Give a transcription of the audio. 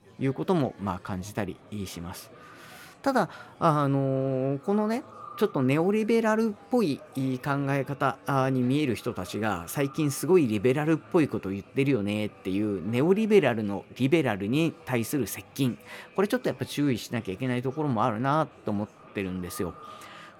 いうことも、まあ感じたりします。ただ、あのー、このね、ちょっとネオリベラルっぽい考え方に見える人たちが、最近すごいリベラルっぽいことを言ってるよねっていう、ネオリベラルのリベラルに対する接近。これちょっとやっぱ注意しなきゃいけないところもあるなぁと思ってるんですよ。